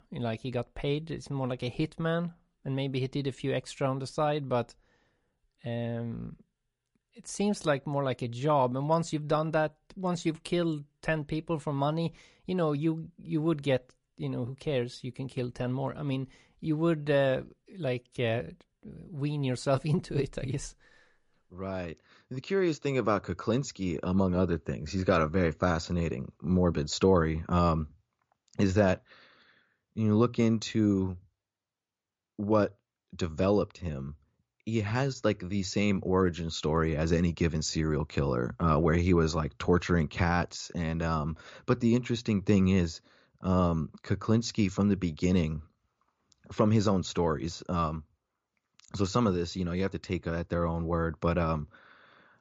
You know, like he got paid. It's more like a hitman. And maybe he did a few extra on the side, but. Um, it seems like more like a job. And once you've done that, once you've killed 10 people for money, you know, you, you would get. You know, who cares? You can kill 10 more. I mean, you would uh, like. Uh, Wean yourself into it, I guess. Right. The curious thing about Koklinski, among other things, he's got a very fascinating, morbid story. Um, is that you know, look into what developed him, he has like the same origin story as any given serial killer, uh, where he was like torturing cats. And, um, but the interesting thing is, um, Koklinski from the beginning, from his own stories, um, so some of this, you know, you have to take at their own word. But um,